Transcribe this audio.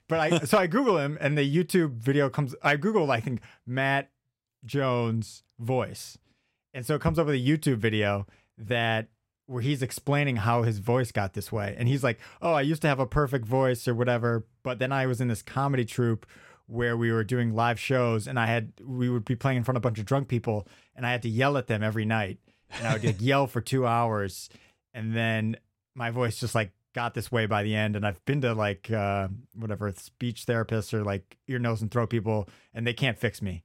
but I so I Google him, and the YouTube video comes. I Google, I think Matt. Jones' voice. And so it comes up with a YouTube video that where he's explaining how his voice got this way. And he's like, Oh, I used to have a perfect voice or whatever. But then I was in this comedy troupe where we were doing live shows and I had, we would be playing in front of a bunch of drunk people and I had to yell at them every night. And I would yell for two hours. And then my voice just like got this way by the end. And I've been to like, uh, whatever speech therapists or like ear, nose, and throat people and they can't fix me.